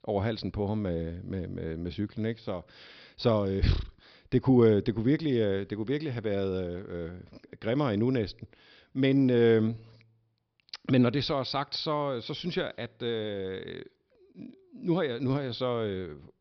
over halsen på ham med, med, med cyklen ikke? Så, så det kunne det, kunne virkelig, det kunne virkelig have været grimmere endnu nu næsten men men når det så er sagt så så synes jeg at nu har jeg, nu har jeg så